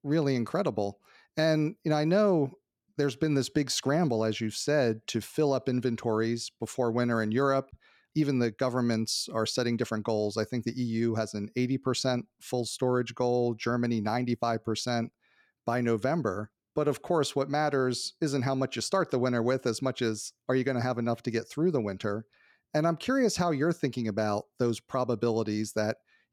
really incredible and you know i know there's been this big scramble as you've said to fill up inventories before winter in europe even the governments are setting different goals. I think the EU has an 80% full storage goal, Germany 95% by November. But of course, what matters isn't how much you start the winter with as much as are you going to have enough to get through the winter. And I'm curious how you're thinking about those probabilities that,